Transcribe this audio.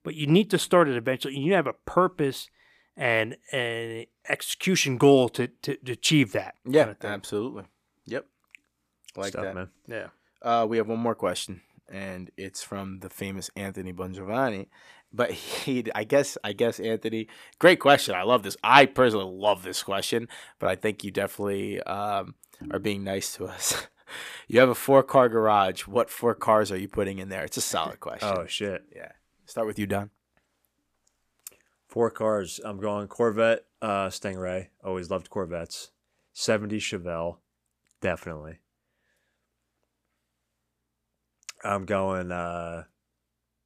But you need to start it eventually. And you have a purpose. And an execution goal to to, to achieve that. Yeah, kind of absolutely. Yep. Like Stone that, man. Yeah. Uh, we have one more question, and it's from the famous Anthony Giovanni. But he, I guess, I guess Anthony, great question. I love this. I personally love this question. But I think you definitely um, are being nice to us. you have a four car garage. What four cars are you putting in there? It's a solid question. oh shit! Yeah. Start with you, Don. Four cars. I'm going Corvette, uh Stingray. Always loved Corvettes. Seventy Chevelle, definitely. I'm going.